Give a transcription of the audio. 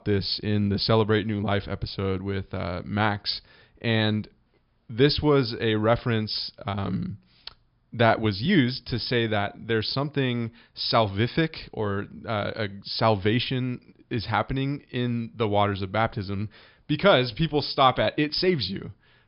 this in the Celebrate New Life episode with uh, Max, and this was a reference um, that was used to say that there's something salvific or uh, a salvation. Is happening in the waters of baptism because people stop at it saves you